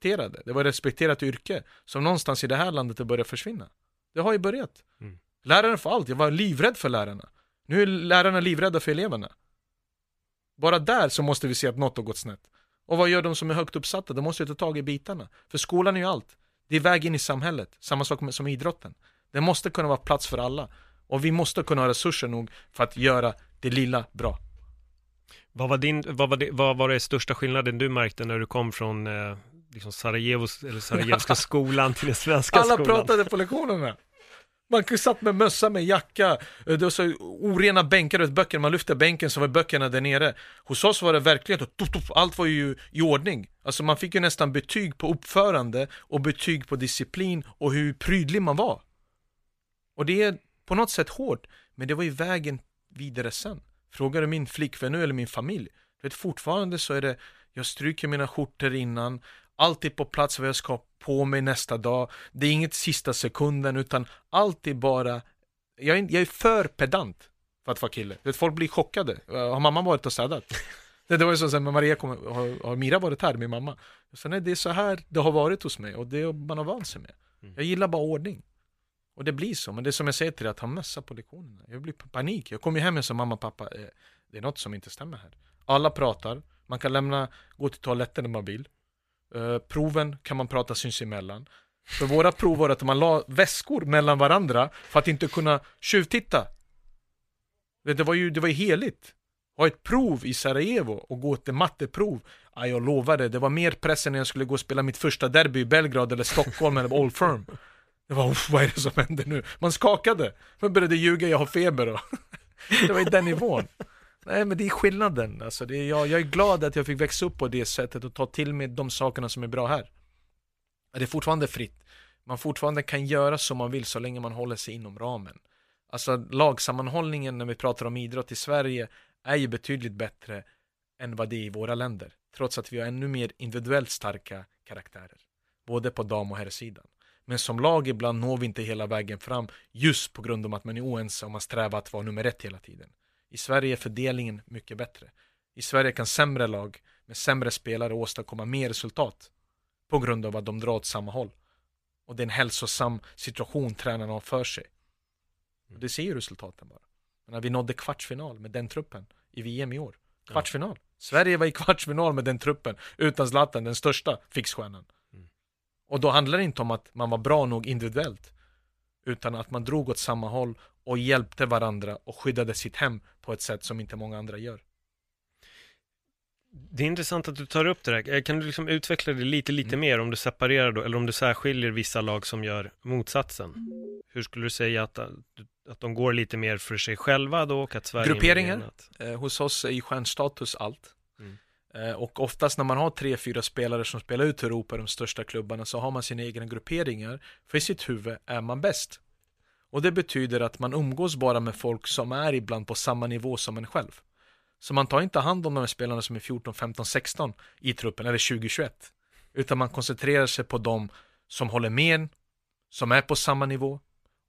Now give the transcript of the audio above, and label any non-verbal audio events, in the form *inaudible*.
Det var ett respekterat yrke, som någonstans i det här landet har börjat försvinna. Det har ju börjat. Mm. Läraren får allt, jag var livrädd för lärarna. Nu är lärarna livrädda för eleverna. Bara där så måste vi se att något har gått snett. Och vad gör de som är högt uppsatta? De måste ta tag i bitarna. För skolan är ju allt. Det är vägen i samhället, samma sak med, som idrotten. Det måste kunna vara plats för alla. Och vi måste kunna ha resurser nog för att göra det lilla bra. Vad var, din, vad var, din, vad var, det, vad var det största skillnaden du märkte när du kom från eh, liksom Sarajevo Sarajevska *laughs* skolan till den svenska alla skolan? Alla pratade på lektionerna. Man satt med mössa, med jacka, så orena bänkar, och böcker. man lyfte bänken så var böckerna där nere. Hos oss var det verklighet, och tuff, tuff, allt var ju i ordning. Alltså man fick ju nästan betyg på uppförande och betyg på disciplin och hur prydlig man var. Och det är på något sätt hårt, men det var ju vägen vidare sen. Frågar du min flickvän nu eller min familj, du vet, fortfarande så är det, jag stryker mina skjortor innan, Alltid på plats, vad jag ska ha på mig nästa dag Det är inget sista sekunden, utan alltid bara Jag är för pedant för att vara kille. Folk blir chockade, har mamma varit och städat? *laughs* det var ju så, Maria kom, har Mira varit här, med mamma? Jag sa, Nej, det är så här det har varit hos mig, och det är man har vant sig med mm. Jag gillar bara ordning Och det blir så, men det är som jag säger till dig, att ha mössa på lektionerna Jag blir panik, jag kommer hem och säger mamma, och pappa Det är något som inte stämmer här Alla pratar, man kan lämna gå till toaletten när man vill Uh, proven kan man prata sinsemellan. För våra prov var att man la väskor mellan varandra för att inte kunna tjuvtitta. Det, det var ju det var heligt. Ha ett prov i Sarajevo och gå till matteprov. Ah, jag lovade, det var mer press än när jag skulle gå och spela mitt första derby i Belgrad eller Stockholm eller Old Firm. Det var of, vad är det som hände nu? Man skakade. Man började ljuga, jag har feber. Då. Det var ju den nivån. Nej men det är skillnaden, alltså, det är, jag, jag är glad att jag fick växa upp på det sättet och ta till mig de sakerna som är bra här men Det är fortfarande fritt, man fortfarande kan göra som man vill så länge man håller sig inom ramen Alltså lagsammanhållningen när vi pratar om idrott i Sverige är ju betydligt bättre än vad det är i våra länder Trots att vi har ännu mer individuellt starka karaktärer Både på dam och herrsidan Men som lag ibland når vi inte hela vägen fram just på grund av att man är oense och man strävar att vara nummer ett hela tiden i Sverige är fördelningen mycket bättre. I Sverige kan sämre lag med sämre spelare åstadkomma mer resultat på grund av att de drar åt samma håll. Och det är en hälsosam situation tränarna har för sig. Mm. Och det ser ju resultaten bara. Och när vi nådde kvartsfinal med den truppen i VM i år. Kvartsfinal. Ja. Sverige var i kvartsfinal med den truppen utan Slatten den största fixstjärnan. Mm. Och då handlar det inte om att man var bra nog individuellt, utan att man drog åt samma håll och hjälpte varandra och skyddade sitt hem på ett sätt som inte många andra gör. Det är intressant att du tar upp det där. Kan du liksom utveckla det lite, lite mm. mer om du separerar då, eller om du särskiljer vissa lag som gör motsatsen. Hur skulle du säga att, att de går lite mer för sig själva då och att Sverige... Grupperingen, eh, hos oss är ju stjärnstatus allt. Mm. Eh, och oftast när man har tre, fyra spelare som spelar ut Europa, de största klubbarna, så har man sina egna grupperingar, för i sitt huvud är man bäst. Och Det betyder att man umgås bara med folk som är ibland på samma nivå som en själv. Så man tar inte hand om de här spelarna som är 14, 15, 16 i truppen eller 2021. Utan man koncentrerar sig på dem som håller med en, som är på samma nivå